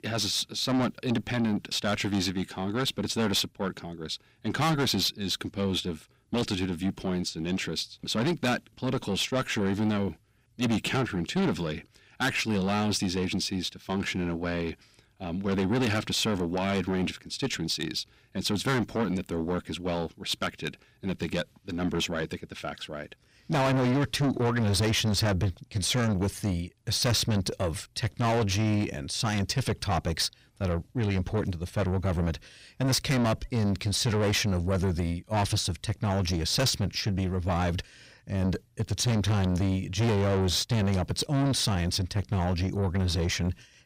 has a somewhat independent stature vis-a-vis Congress, but it's there to support Congress. And Congress is is composed of multitude of viewpoints and interests. So I think that political structure, even though maybe counterintuitively, actually allows these agencies to function in a way. Um, where they really have to serve a wide range of constituencies. And so it's very important that their work is well respected and that they get the numbers right, they get the facts right. Now, I know your two organizations have been concerned with the assessment of technology and scientific topics that are really important to the federal government. And this came up in consideration of whether the Office of Technology Assessment should be revived. And at the same time, the GAO is standing up its own science and technology organization.